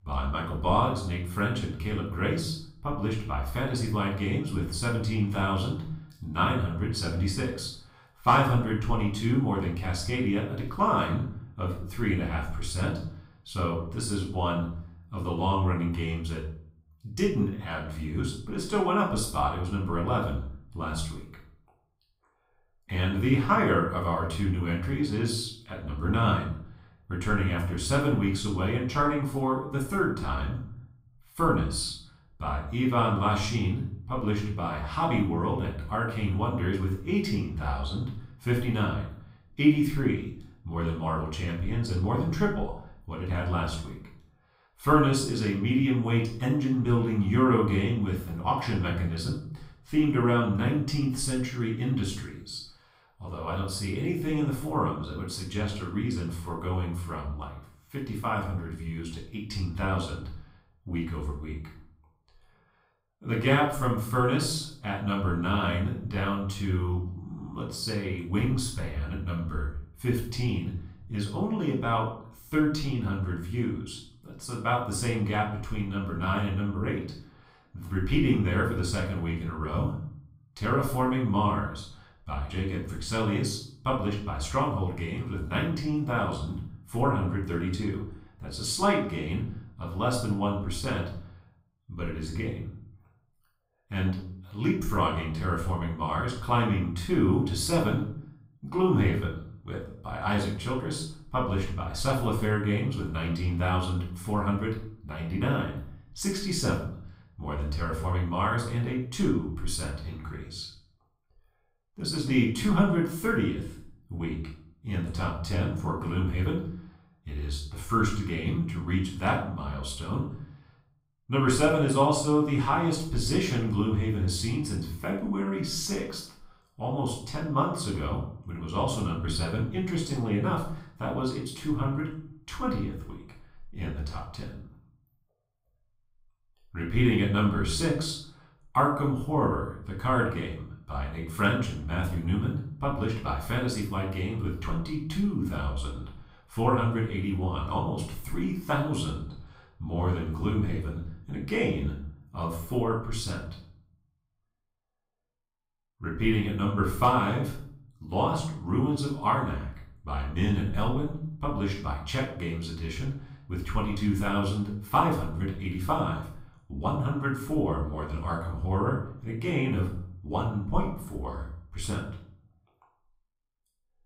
by Michael Boggs, Nate French, and Caleb Grace. Published by Fantasy Flight Games with 17,976. 522 more than Cascadia, a decline of 3.5%. So, this is one of the long running games that didn't add views, but it still went up a spot. It was number 11 last week. And the higher of our two new entries is at number 9. Returning after seven weeks away and charting for the third time, Furnace, by Ivan Lashin, published by Hobby World and Arcane Wonders, with 18,059, 83, more than Marvel Champions and more than Triple, what it had last week. Furnace is a medium-weight engine-building Euro game with an auction mechanism, themed around 19th century industries. Although I don't see anything in the forums that would suggest a reason for going from like 5,500 views to 18,000 week over week. The gap from Furnace at number 9 down to, let's say, Wingspan at number 15 is only about 1,300 views. That's about the same gap between number 9 and number 8. Repeating there for the second week in a row, Terraforming Mars. By Jacob Frixelius, published by Stronghold Games with 19,432. That's a slight gain of less than 1%, but it is a gain. And leapfrogging Terraforming Mars, climbing 2 to 7, Gloomhaven, with by Isaac Childress, published by Cephalafair Games with 19,499. 67 more than Terraforming Mars and a 2% increase. This is the 230th week in the top 10 for Gloomhaven. It is the first game to reach that milestone. Number 7 is also the highest position Gloomhaven has seen since February 6th, almost 10 months ago, when it was also number 7. Interestingly enough, that was its 220th week in the top 10. Repeating at number 6, Arkham Horror, the Card Game by Nate French and Matthew Newman, published by Fantasy Flight Games with 22,481, almost 3,000 more than Gloomhaven, and a gain of 4%. Repeating at number 5, Lost Ruins of Arnak by Min and Elwin, published by Czech Games Edition with 22,585. 104 more than Arkham Horror and a gain of